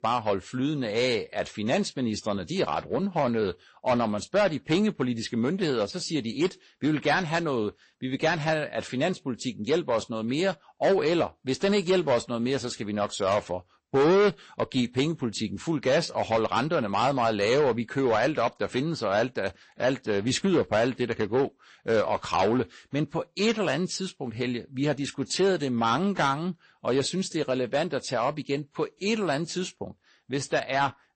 bare holdt flydende af, at finansministerne, de er ret rundhåndede. Og når man spørger de pengepolitiske myndigheder, så siger de et, vi vil gerne have noget, vi vil gerne have, at finanspolitikken hjælper os noget mere, og hvis den ikke hjælper os noget mere, så skal vi nok sørge for både at give pengepolitikken fuld gas og holde renterne meget, meget lave, og vi køber alt op, der findes, og alt, alt, vi skyder på alt det, der kan gå og kravle. Men på et eller andet tidspunkt, Helge, vi har diskuteret det mange gange, og jeg synes, det er relevant at tage op igen på et eller andet tidspunkt. Hvis der er